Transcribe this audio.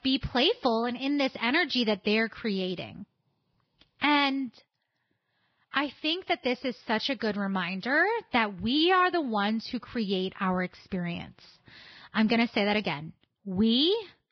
be playful and in this energy that they're creating. And I think that this is such a good reminder that we are the ones who create our experience. I'm going to say that again. We,